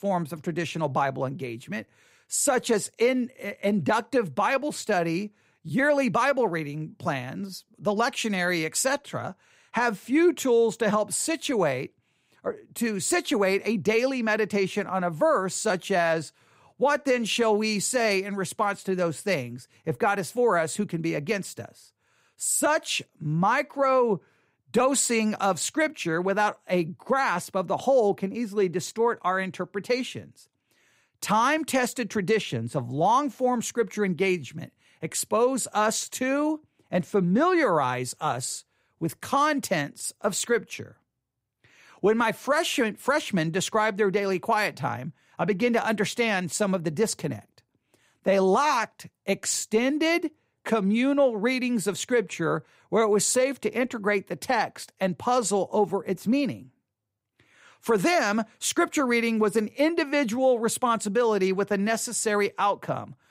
of traditional Bible engagement, such as in, in inductive bible study yearly bible reading plans the lectionary etc have few tools to help situate or to situate a daily meditation on a verse such as what then shall we say in response to those things if god is for us who can be against us such micro dosing of scripture without a grasp of the whole can easily distort our interpretations time-tested traditions of long-form scripture engagement expose us to and familiarize us with contents of scripture. when my freshmen describe their daily quiet time, i begin to understand some of the disconnect. they lacked extended communal readings of scripture where it was safe to integrate the text and puzzle over its meaning. For them, scripture reading was an individual responsibility with a necessary outcome: